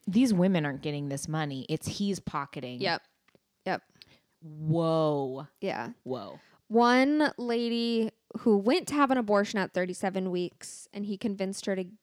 these women aren't getting this money, it's he's pocketing. Yep. Yep whoa yeah whoa one lady who went to have an abortion at 37 weeks and he convinced her to